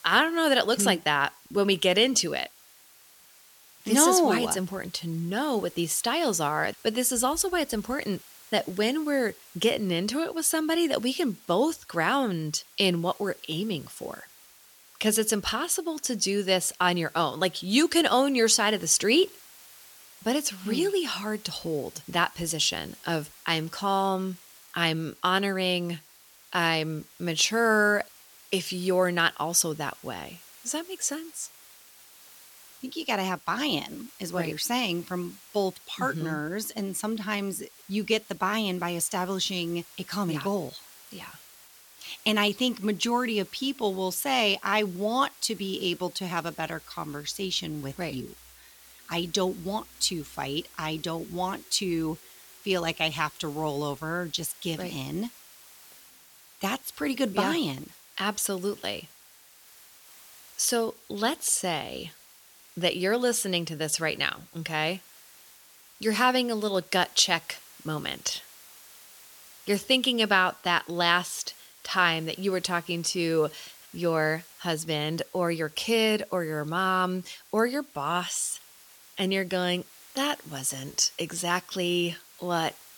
I don't know that it looks mm-hmm. like that when we get into it. This no. is why it's important to know what these styles are, but this is also why it's important that when we're getting into it with somebody that we can both ground in what we're aiming for. Cuz it's impossible to do this on your own. Like you can own your side of the street, but it's really hard to hold that position of I am calm, I'm honoring, I'm mature if you're not also that way. Does that make sense? Think you got to have buy-in is what right. you're saying from both partners mm-hmm. and sometimes you get the buy-in by establishing a common yeah. goal yeah and i think majority of people will say i want to be able to have a better conversation with right. you i don't want to fight i don't want to feel like i have to roll over or just give right. in that's pretty good buy-in yeah. absolutely so let's say that you're listening to this right now, okay? You're having a little gut check moment. You're thinking about that last time that you were talking to your husband or your kid or your mom or your boss, and you're going, that wasn't exactly what